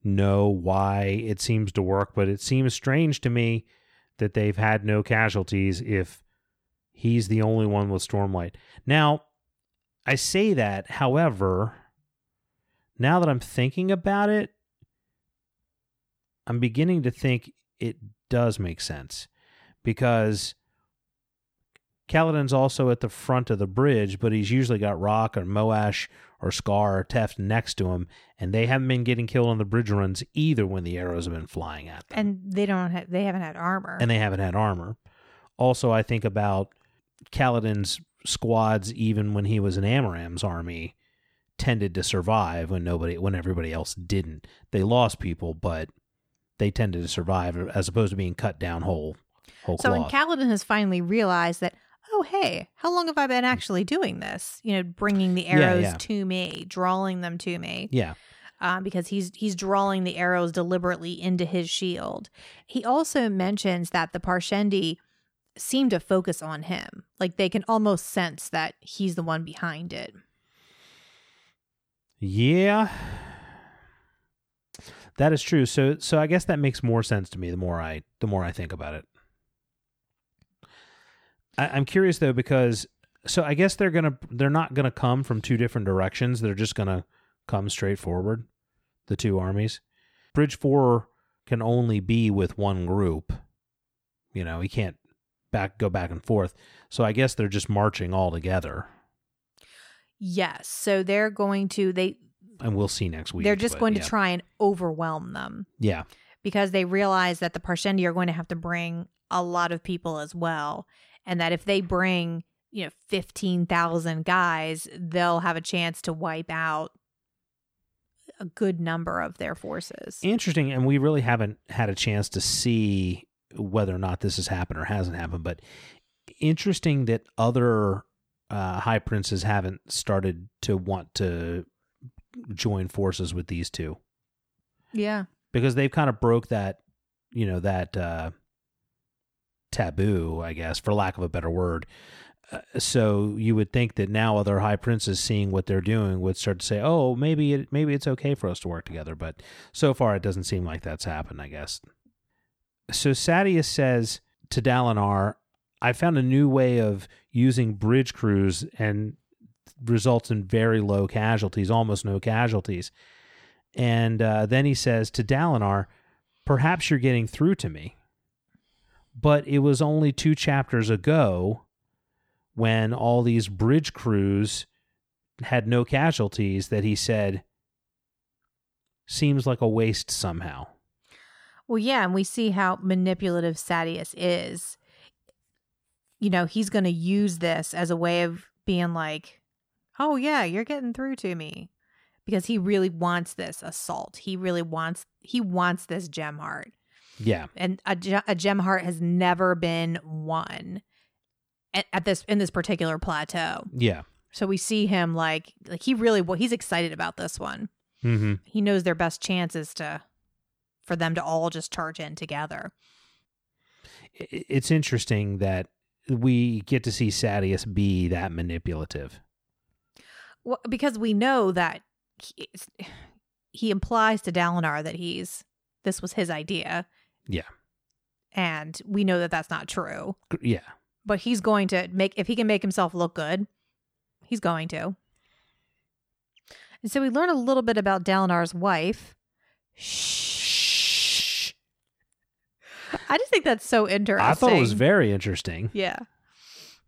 know why it seems to work, but it seems strange to me that they've had no casualties if he's the only one with Stormlight. Now, I say that. However, now that I'm thinking about it, I'm beginning to think it does make sense, because Kaladin's also at the front of the bridge, but he's usually got Rock or Moash or Scar or Teft next to him, and they haven't been getting killed on the bridge runs either when the arrows have been flying at them. And they don't—they have, haven't had armor. And they haven't had armor. Also, I think about Kaladin's. Squads, even when he was in Amram's army, tended to survive when nobody, when everybody else didn't. They lost people, but they tended to survive as opposed to being cut down whole. Whole. So, cloth. And Kaladin has finally realized that. Oh, hey, how long have I been actually doing this? You know, bringing the arrows yeah, yeah. to me, drawing them to me. Yeah. Uh, because he's he's drawing the arrows deliberately into his shield. He also mentions that the Parshendi seem to focus on him. Like they can almost sense that he's the one behind it. Yeah. That is true. So so I guess that makes more sense to me the more I the more I think about it. I, I'm curious though because so I guess they're gonna they're not gonna come from two different directions. They're just gonna come straight forward, the two armies. Bridge four can only be with one group. You know, he can't back go back and forth so i guess they're just marching all together yes so they're going to they and we'll see next week they're, they're just but, going yeah. to try and overwhelm them yeah because they realize that the parshendi are going to have to bring a lot of people as well and that if they bring you know 15000 guys they'll have a chance to wipe out a good number of their forces interesting and we really haven't had a chance to see whether or not this has happened or hasn't happened but interesting that other uh, high princes haven't started to want to join forces with these two yeah because they've kind of broke that you know that uh, taboo i guess for lack of a better word uh, so you would think that now other high princes seeing what they're doing would start to say oh maybe it maybe it's okay for us to work together but so far it doesn't seem like that's happened i guess so Sadius says to Dalinar, I found a new way of using bridge crews and results in very low casualties, almost no casualties. And uh, then he says to Dalinar, Perhaps you're getting through to me, but it was only two chapters ago when all these bridge crews had no casualties that he said, Seems like a waste somehow well yeah and we see how manipulative Sadius is you know he's going to use this as a way of being like oh yeah you're getting through to me because he really wants this assault he really wants he wants this gem heart yeah and a, a gem heart has never been won at, at this in this particular plateau yeah so we see him like like he really well he's excited about this one mm-hmm. he knows their best chances to For them to all just charge in together. It's interesting that we get to see Sadius be that manipulative. Well, because we know that he he implies to Dalinar that he's this was his idea. Yeah. And we know that that's not true. Yeah. But he's going to make, if he can make himself look good, he's going to. And so we learn a little bit about Dalinar's wife. Shh. I just think that's so interesting. I thought it was very interesting. Yeah.